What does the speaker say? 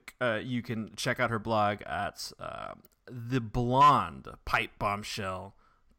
uh, you can check out her blog at uh, the blonde pipe bombshell